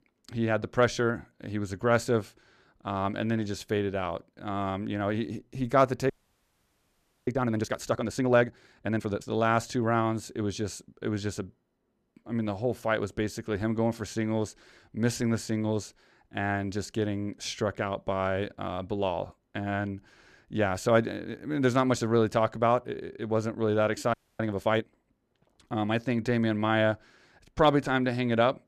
he had the pressure. He was aggressive, um, and then he just faded out. Um, you know, he he got the takedown and then just got stuck on the single leg, and then for the, for the last two rounds, it was just it was just a. I mean, the whole fight was basically him going for singles, missing the singles, and just getting struck out by uh, Bilal. and. Yeah, so I, I mean, there's not much to really talk about. It, it wasn't really that exciting of a fight. Um, I think Damian Maya, it's probably time to hang it up.